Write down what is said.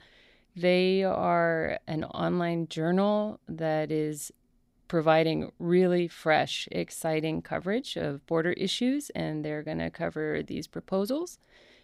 They are an online journal that is. Providing really fresh, exciting coverage of border issues, and they're going to cover these proposals.